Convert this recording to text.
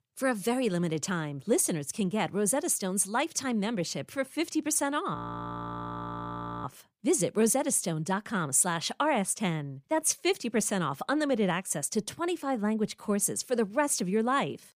for a very limited time listeners can get rosetta stone's lifetime membership for 50% off visit rosettastone.com slash rs10 that's 50% off unlimited access to 25 language courses for the rest of your life